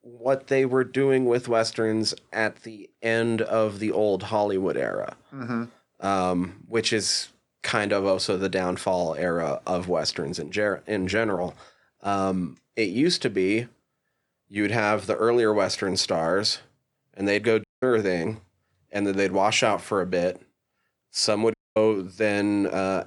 What they were doing with westerns at the end of the old Hollywood era, mm-hmm. um, which is kind of also the downfall era of westerns in ge- in general. Um, it used to be, you'd have the earlier western stars, and they'd go do their thing, and then they'd wash out for a bit. Some would then